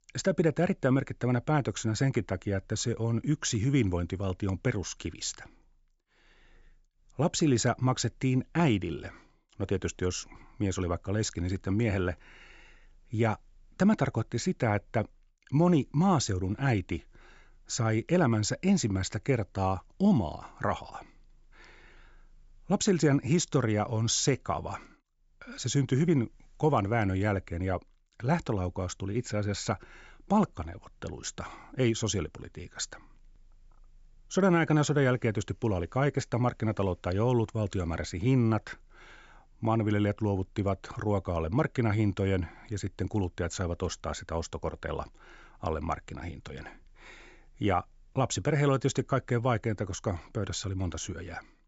sitä pidetään erittäin merkittävänä päätöksenä senkin takia, että se on yksi hyvinvointivaltion peruskivistä. Lapsilisä maksettiin äidille. No tietysti jos mies oli vaikka leski, niin sitten miehelle. Ja tämä tarkoitti sitä, että moni maaseudun äiti sai elämänsä ensimmäistä kertaa omaa rahaa. Lapsilisien historia on sekava. Se syntyi hyvin kovan väännön jälkeen ja lähtölaukaus tuli itse asiassa palkkaneuvotteluista, ei sosiaalipolitiikasta. Sodan aikana sodan jälkeen tietysti pula oli kaikesta, markkinataloutta ei ollut, valtio määräsi hinnat – maanviljelijät luovuttivat ruokaa alle markkinahintojen ja sitten kuluttajat saivat ostaa sitä ostokortella alle markkinahintojen. Ja lapsiperheillä oli tietysti kaikkein vaikeinta, koska pöydässä oli monta syöjää.